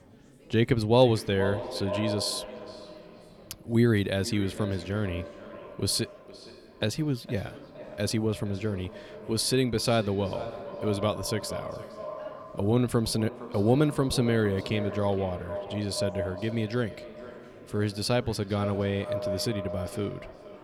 Jacob's well was there, so Jesus, wearied as he was from his journey, was si- as he was yeah, as he was from his journey, was sitting beside the well. It was about the sixth hour. A woman from Sam- a woman from Samaria came to draw water. Jesus said to her, Give me a drink. For his disciples had gone away into the city to buy food.